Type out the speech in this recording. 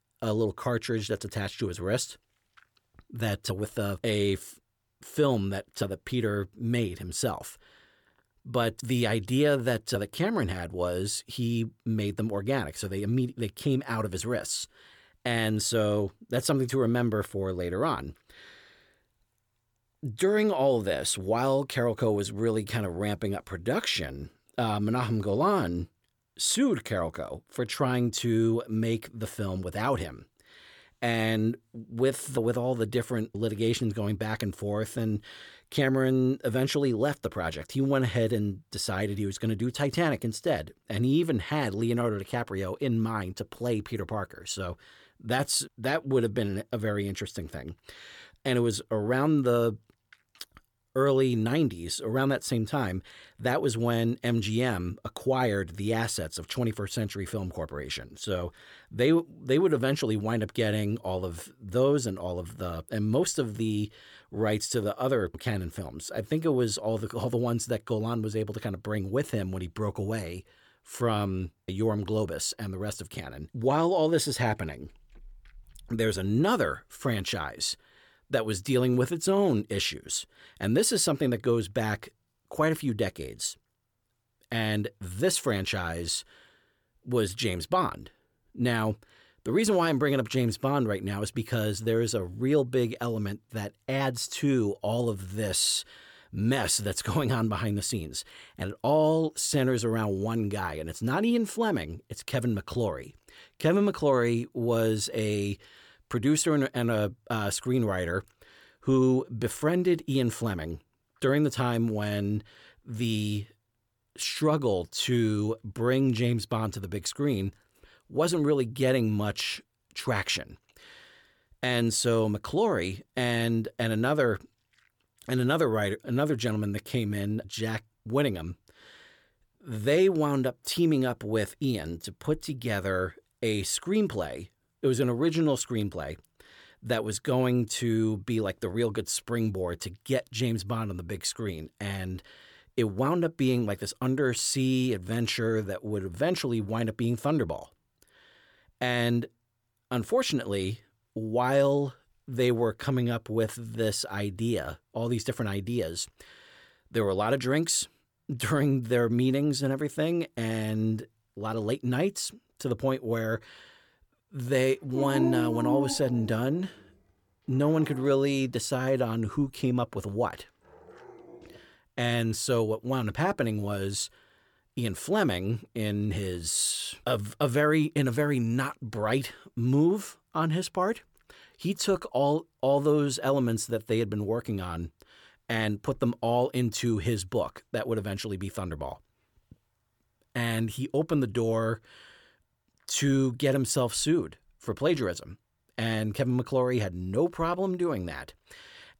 a little cartridge that's attached to his wrist that uh, with uh, a f- film that uh, that Peter made himself. But the idea that uh, that Cameron had was he made them organic, so they immediately came out of his wrists. And so that's something to remember for later on. During all of this, while Carol Co was really kind of ramping up production, uh, Menachem Golan. Sued co for trying to make the film without him, and with the, with all the different litigations going back and forth, and Cameron eventually left the project. He went ahead and decided he was going to do Titanic instead, and he even had Leonardo DiCaprio in mind to play Peter Parker. So that's that would have been a very interesting thing, and it was around the early 90s around that same time that was when mgm acquired the assets of 21st century film corporation so they they would eventually wind up getting all of those and all of the and most of the rights to the other canon films i think it was all the all the ones that golan was able to kind of bring with him when he broke away from yoram globus and the rest of canon while all this is happening there's another franchise that was dealing with its own issues. And this is something that goes back quite a few decades. And this franchise was James Bond. Now, the reason why I'm bringing up James Bond right now is because there is a real big element that adds to all of this mess that's going on behind the scenes. And it all centers around one guy. And it's not Ian Fleming, it's Kevin McClory. Kevin McClory was a. Producer and a, a screenwriter, who befriended Ian Fleming during the time when the struggle to bring James Bond to the big screen wasn't really getting much traction, and so McClory and and another and another writer, another gentleman that came in, Jack Winningham, they wound up teaming up with Ian to put together a screenplay it was an original screenplay that was going to be like the real good springboard to get james bond on the big screen and it wound up being like this undersea adventure that would eventually wind up being thunderball and unfortunately while they were coming up with this idea all these different ideas there were a lot of drinks during their meetings and everything and a lot of late nights to the point where they when uh, when all was said and done no one could really decide on who came up with what and so what wound up happening was ian fleming in his of a, a very in a very not bright move on his part he took all all those elements that they had been working on and put them all into his book that would eventually be thunderball and he opened the door to get himself sued for plagiarism and kevin mcclory had no problem doing that